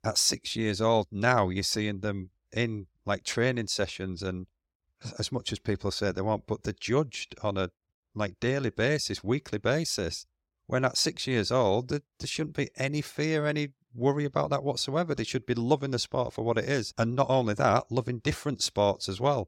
at six years old now, you're seeing them in. Like training sessions, and as much as people say they want, but they're judged on a like daily basis, weekly basis. When at six years old, there shouldn't be any fear, any worry about that whatsoever. They should be loving the sport for what it is, and not only that, loving different sports as well.